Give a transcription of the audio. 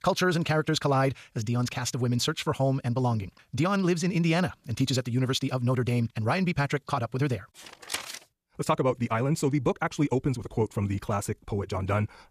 Cultures and characters collide as Dion's cast of women search for home and belonging. Dion lives in Indiana and teaches at the University of Notre Dame, and Ryan B. Patrick caught up with her there. Let's talk about the island. So, the book actually opens with a quote from the classic poet John Donne.